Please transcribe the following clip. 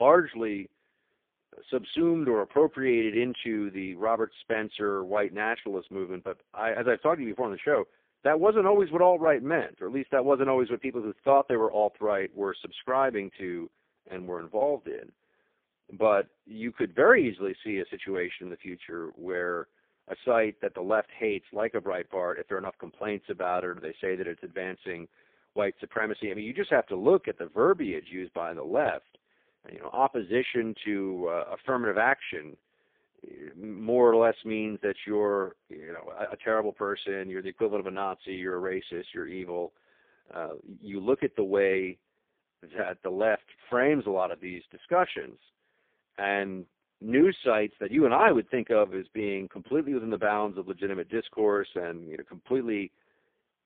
subsumed or appropriated into the Robert Spencer white nationalist movement. But I, as I've talked to you before on the show, that wasn't always what all- right meant, or at least that wasn't always what people who thought they were alt-right were subscribing to and were involved in. But you could very easily see a situation in the future where a site that the left hates like a bright part, if there are enough complaints about it or they say that it's advancing white supremacy, I mean you just have to look at the verbiage used by the left you know opposition to uh, affirmative action more or less means that you're you know a, a terrible person, you're the equivalent of a Nazi, you're a racist, you're evil. Uh, you look at the way that the left frames a lot of these discussions and news sites that you and I would think of as being completely within the bounds of legitimate discourse and you know completely